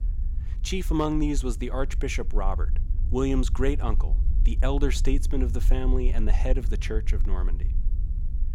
Chief among these was the Archbishop Robert, William's great uncle, the elder statesman of the family and the head of the Church of Normandy.